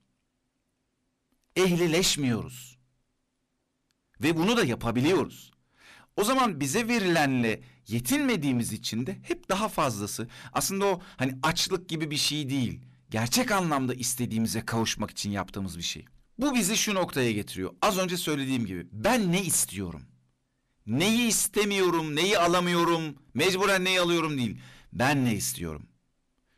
Ehlileşmiyoruz ve bunu da yapabiliyoruz. O zaman bize verilenle yetinmediğimiz için de hep daha fazlası. Aslında o hani açlık gibi bir şey değil. Gerçek anlamda istediğimize kavuşmak için yaptığımız bir şey. Bu bizi şu noktaya getiriyor. Az önce söylediğim gibi ben ne istiyorum? Neyi istemiyorum? Neyi alamıyorum? Mecburen neyi alıyorum değil. Ben ne istiyorum?